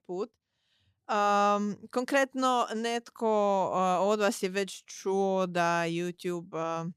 put. Um, konkretno netko uh, od vas je već čuo da YouTube uh,